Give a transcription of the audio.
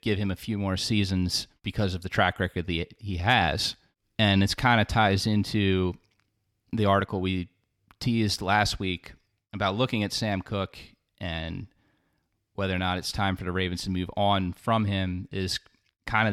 give him a few more seasons because of the track record that he has and it's kind of ties into the article we teased last week about looking at Sam Cook and whether or not it's time for the Ravens to move on from him is kind of